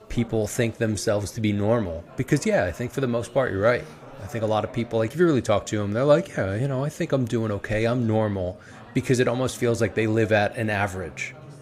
people think themselves to be normal because yeah, I think for the most part, you're right. I think a lot of people, like, if you really talk to them, they're like, yeah, you know, I think I'm doing okay. I'm normal because it almost feels like they live at an average.